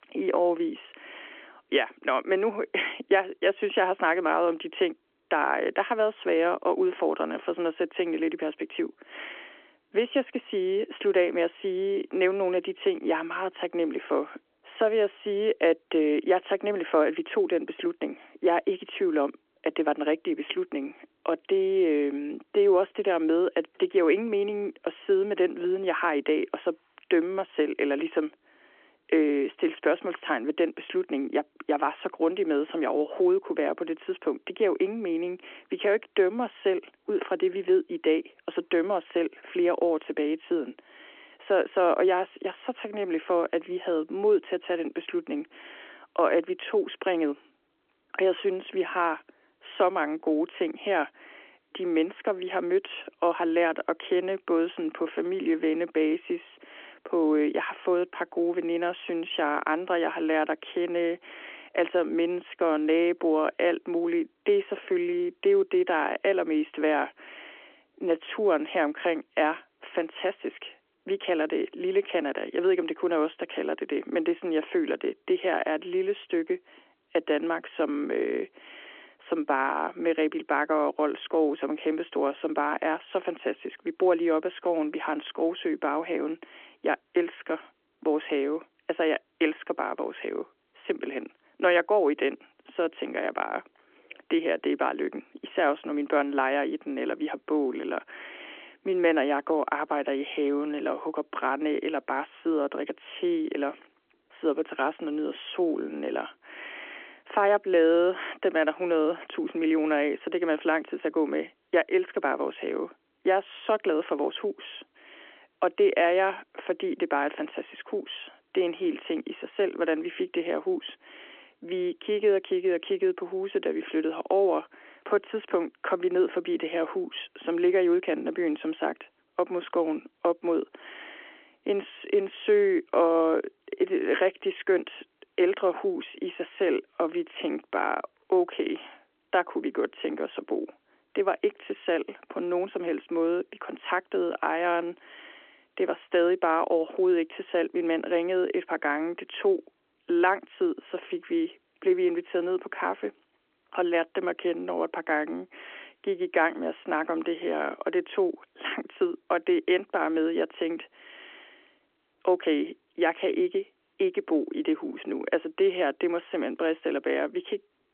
i årvis. Ja, yeah, no, men nu, jeg, jeg synes, jeg har snakket meget om de ting, der, der har været svære og udfordrende, for sådan at sætte tingene lidt i perspektiv. Hvis jeg skal slut af med at sige nævne nogle af de ting, jeg er meget taknemmelig for, så vil jeg sige, at øh, jeg er taknemmelig for, at vi tog den beslutning. Jeg er ikke i tvivl om, at det var den rigtige beslutning, og det, øh, det er jo også det der med, at det giver jo ingen mening at sidde med den viden, jeg har i dag, og så dømme mig selv, eller ligesom... Stille spørgsmålstegn ved den beslutning, jeg, jeg var så grundig med, som jeg overhovedet kunne være på det tidspunkt. Det giver jo ingen mening. Vi kan jo ikke dømme os selv ud fra det, vi ved i dag, og så dømme os selv flere år tilbage i tiden. Så, så og jeg, er, jeg er så taknemmelig for, at vi havde mod til at tage den beslutning, og at vi tog springet. Og jeg synes, vi har så mange gode ting her. De mennesker, vi har mødt og har lært at kende, både sådan på familie, basis, på øh, jeg har fået et par gode venner, synes jeg, andre, jeg har lært at kende, altså mennesker, naboer, alt muligt. Det er selvfølgelig, det er jo det, der er allermest værd. Naturen her omkring er fantastisk. Vi kalder det Lille Kanada. Jeg ved ikke, om det kun er os, der kalder det det, men det er sådan, jeg føler det. Det her er et lille stykke af Danmark, som. Øh, som bare med rebelbakker og Rold Skov, som en kæmpestor, som bare er så fantastisk. Vi bor lige op ad skoven, vi har en skovsø i baghaven. Jeg elsker vores have. Altså, jeg elsker bare vores have, simpelthen. Når jeg går i den, så tænker jeg bare, det her, det er bare lykken. Især også, når mine børn leger i den, eller vi har bål, eller... Min mænd og jeg går og arbejder i haven, eller hugger brænde, eller bare sidder og drikker te, eller sidder på terrassen og nyder solen, eller blade, dem er der 100.000 millioner af, så det kan man for lang tid til at gå med. Jeg elsker bare vores have. Jeg er så glad for vores hus. Og det er jeg, fordi det bare er bare et fantastisk hus. Det er en hel ting i sig selv, hvordan vi fik det her hus. Vi kiggede og kiggede og kiggede på huse, da vi flyttede herover. På et tidspunkt kom vi ned forbi det her hus, som ligger i udkanten af byen, som sagt. Op mod skoven, op mod en, en sø og et rigtig skønt ældre hus i sig selv, og vi tænkte bare, okay, der kunne vi godt tænke os at bo. Det var ikke til salg på nogen som helst måde. Vi kontaktede ejeren. Det var stadig bare overhovedet ikke til salg. Min mand ringede et par gange. Det tog lang tid, så fik vi, blev vi inviteret ned på kaffe og lærte dem at kende over et par gange. Gik i gang med at snakke om det her, og det tog lang tid, og det endte bare med, at jeg tænkte, okay, jeg kan ikke ikke bo i det hus nu. Altså det her, det må simpelthen briste eller bære. Vi kan ikke,